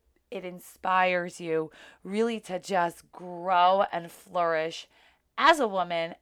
it inspires you really to just grow and flourish as a woman